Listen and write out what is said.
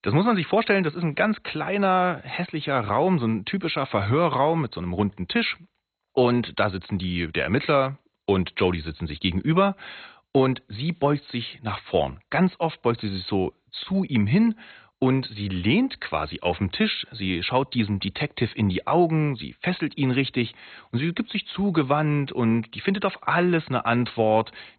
Das muss man sich vorstellen, das ist ein ganz kleiner, hässlicher Raum, so ein typischer Verhörraum mit so einem runden Tisch. Und da sitzen die, der Ermittler und Jody sitzen sich gegenüber. Und sie beugt sich nach vorn. Ganz oft beugt sie sich so zu ihm hin und sie lehnt quasi auf den Tisch. Sie schaut diesem Detective in die Augen, sie fesselt ihn richtig und sie gibt sich zugewandt und die findet auf alles eine Antwort.